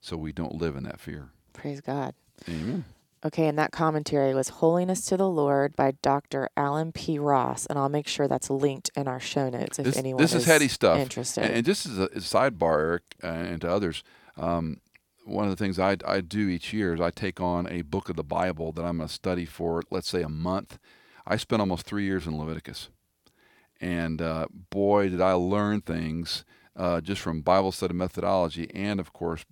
so we don't live in that fear. Praise God. Amen. Okay, and that commentary was Holiness to the Lord by Dr. Alan P. Ross. And I'll make sure that's linked in our show notes if this, anyone this is interested. This is heady stuff. Interesting. And, and just as a sidebar, Eric, and to others, um, one of the things I, I do each year is I take on a book of the Bible that I'm going to study for, let's say, a month. I spent almost three years in Leviticus. And uh, boy, did I learn things. Uh, just from Bible study methodology, and of course,